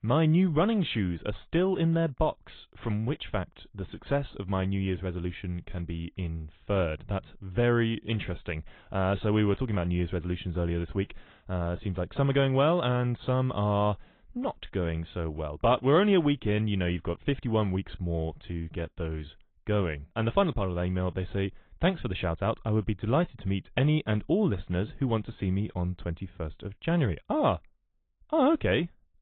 my new running shoes are still in their box. From which fact, the success of my New Year's resolution can be inferred. That's very interesting. Uh, so we were talking about New Year's resolutions earlier this week. Uh, Seems like some are going well, and some are not going so well. But we're only a week in. You know, you've got fifty-one weeks more to get those going. And the final part of the email, they say, "Thanks for the shout out. I would be delighted to meet any and all listeners who want to see me on twenty-first of January." Ah. Oh okay,